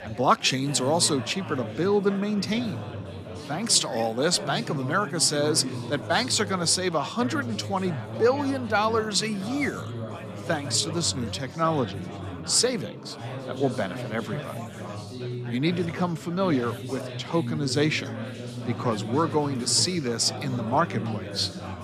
And blockchains are also cheaper to build and maintain. Thanks to all this, Bank of America says that banks are going to save $120 billion a year thanks to this new technology, savings that will benefit everybody. You need to become familiar with tokenization because we're going to see this in the marketplace